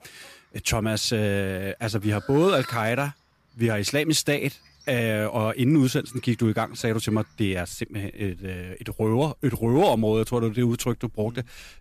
Thomas, øh, altså vi har både al-Qaida, vi har islamisk stat, øh, og inden udsendelsen gik du i gang, sagde du til mig, at det er simpelthen et, et, røver, et røverområde. Jeg tror, det er det udtryk, du brugte.